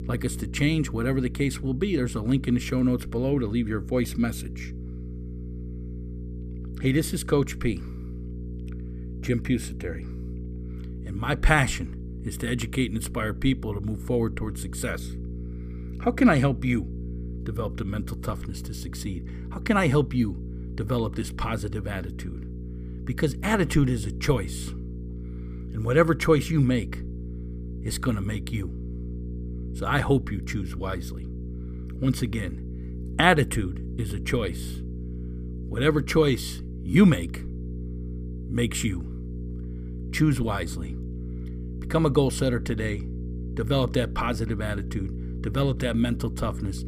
like us to change, whatever the case will be, there's a link in the show notes below to leave your voice message. Hey, this is Coach P, Jim Pusateri. And my passion is to educate and inspire people to move forward towards success. How can I help you develop the mental toughness to succeed? How can I help you? Develop this positive attitude because attitude is a choice. And whatever choice you make, it's going to make you. So I hope you choose wisely. Once again, attitude is a choice. Whatever choice you make makes you choose wisely. Become a goal setter today. Develop that positive attitude, develop that mental toughness,